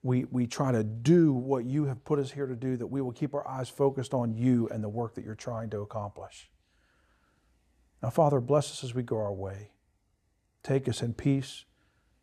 we, we try to do what you have put us here to do, that we will keep our eyes focused on you and the work that you're trying to accomplish. Now, Father, bless us as we go our way. Take us in peace.